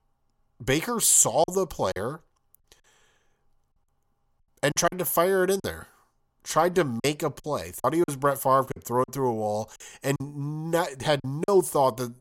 baker saw the player and tried to fire it in there Tried to make a play, thought he was Brett Favre, could throw it through a wall, and not, had no thought that,